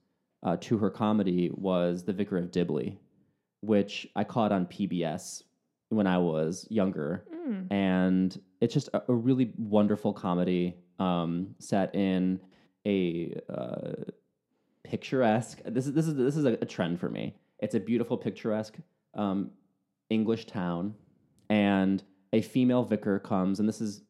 uh to her comedy was The Vicar of Dibley, which I caught on PBS when I was younger mm. and it's just a really wonderful comedy um, set in a uh, picturesque. This is this is this is a trend for me. It's a beautiful, picturesque um, English town, and a female vicar comes. And this is